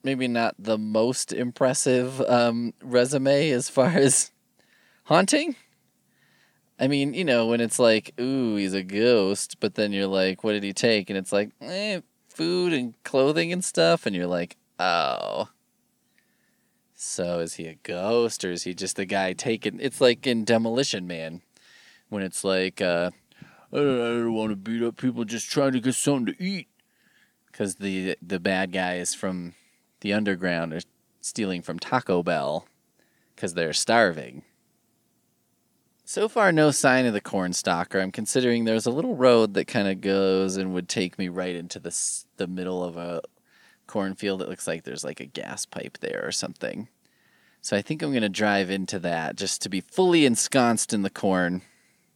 Maybe not the most impressive um, resume as far as haunting. I mean, you know, when it's like, ooh, he's a ghost. But then you're like, what did he take? And it's like, eh, food and clothing and stuff. And you're like, oh. So is he a ghost or is he just the guy taking... It's like in Demolition Man. When it's like, uh, I don't, don't want to beat up people just trying to get something to eat. Because the, the bad guy is from... The underground are stealing from Taco Bell because they're starving. So far, no sign of the corn stalker. I'm considering there's a little road that kind of goes and would take me right into this, the middle of a cornfield. It looks like there's like a gas pipe there or something. So I think I'm going to drive into that just to be fully ensconced in the corn.